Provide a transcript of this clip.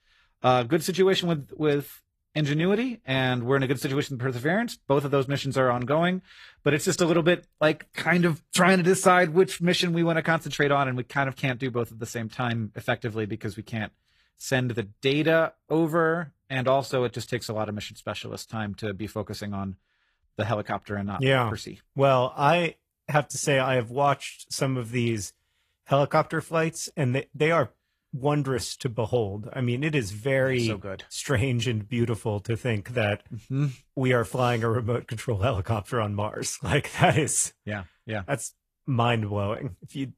a good situation with with ingenuity, and we're in a good situation with Perseverance. Both of those missions are ongoing, but it's just a little bit like kind of trying to decide which mission we want to concentrate on, and we kind of can't do both at the same time effectively because we can't send the data over. And also, it just takes a lot of mission specialist time to be focusing on the helicopter and not yeah. Percy. Well, I have to say I have watched some of these helicopter flights, and they, they are Wondrous to behold. I mean, it is very is so good. strange and beautiful to think that mm-hmm. we are flying a remote control helicopter on Mars. Like, that is, yeah, yeah. That's mind blowing. If you